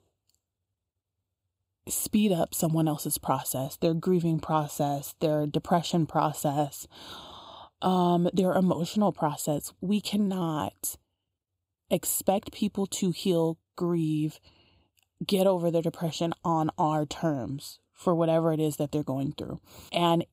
Speed up someone else's process, their grieving process, their depression process, um, their emotional process. We cannot expect people to heal, grieve, get over their depression on our terms for whatever it is that they're going through. And